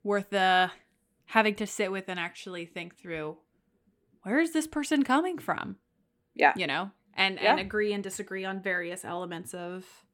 worth the uh, having to sit with and actually think through where is this person coming from yeah you know and yeah. and agree and disagree on various elements of